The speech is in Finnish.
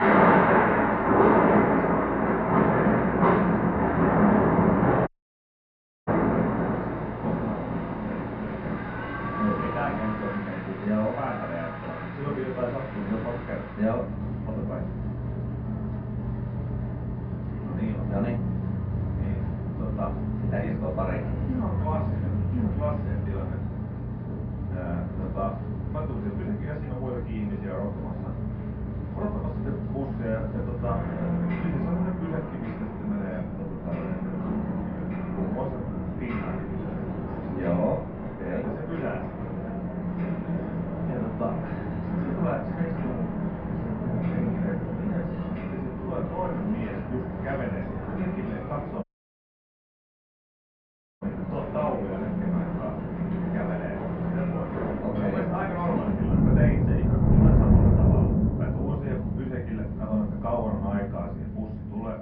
josta niin tässä mainitsin, kun ei hetken aikaa se oikeasti, ei mulla ikinä aamulla töihin tullessa, niin tosi harvoin meillä on mitään juttuja kerrottavaksi. Äh, ei, ei tääkään nyt ole mikään päätä räjäyttävä, mutta silloin kun jotain sattuu, niin se on pakko kertoa. Joo. otapa ota hetki. No niin, lapsi. Noniin. Niin, Totta, Sitä siis, kertoo tarinan nyt. Ihan klassinen, ihan klassinen tilanne. Öö, Totta, mä tuun pysäkille, siinä on muitakin ihmisiä odottamassa, odottamassa sitten bussia. Ja, ja tota, öö, kyseessä on sellainen pysäkki, mistä sitten menee tota, tällainen, muun mm, muassa Finnairinkin tällainen bussi. Joo, tota, okei. Okay. Ja, ja, se pysää siinä pysäkille. Ja tota, sitten siinä istuu mun Siinä pystyy penkillä joku mies, ja sitten se tulee toinen mies, just kävelee siihen pysäkille, katsoo niitä to- tauluja hetken aikaa, ja sitten kävelee siitä pois. Okei. Okay. Mä aika normaali tilanne. Mä teen itse ihan, ihan samalla tavalla. Mä tuun siihen pysäkille, katson, että kauan on aikaa siihen bussin tule-